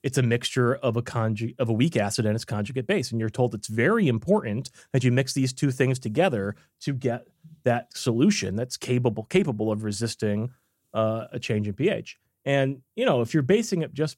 it's a mixture of a conj- of a weak acid and its conjugate base, and you are told it's very important that you mix these two things together to get that solution that's capable capable of resisting. Uh, a change in ph and you know if you're basing it just